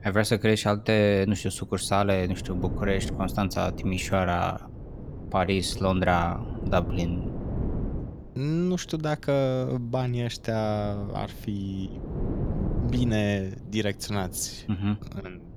Ai vrea să crești și alte, nu știu, sucursale, nu știu, București, Constanța, Timișoara, Paris, Londra, Dublin. Nu știu dacă banii ăștia ar fi bine direcționați